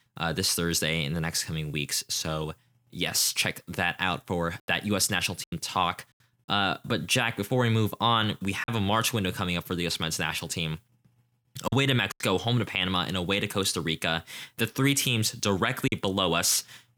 this Thursday in the next coming weeks. So, yes, check that out for that U.S. national team talk. Uh, but Jack, before we move on, we have a March window coming up for the US Men's National Team. Away to Mexico, home to Panama, and away to Costa Rica. The three teams directly below us.